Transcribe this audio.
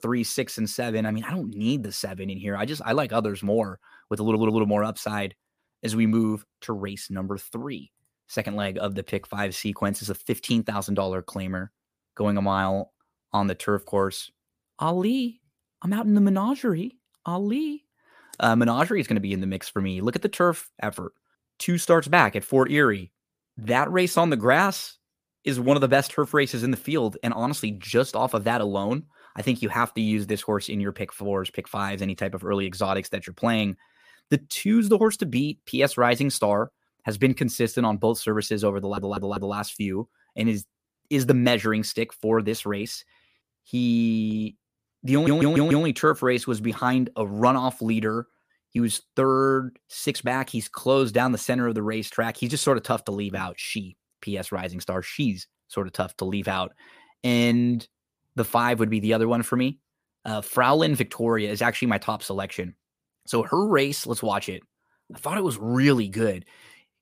three, six, and seven. I mean, I don't need the seven in here. I just, I like others more with a little more upside as we move to race number three. Second leg of the pick five sequence is a $15,000 claimer going a mile on the turf course. Ali, I'm out in the menagerie. Ali, uh, menagerie is going to be in the mix for me. Look at the turf effort. Two starts back at Fort Erie. That race on the grass is one of the best turf races in the field. And honestly, just off of that alone, I think you have to use this horse in your pick fours, pick fives, any type of early exotics that you're playing. The two's the horse to beat, PS Rising Star. Has been consistent on both services over the last few and is is the measuring stick for this race. He the only turf race was behind a runoff leader. He was third, six back. He's closed down the center of the racetrack. He's just sort of tough to leave out. She, PS Rising Star, she's sort of tough to leave out. And the five would be the other one for me. Uh Frowlin Victoria is actually my top selection. So her race, let's watch it. I thought it was really good.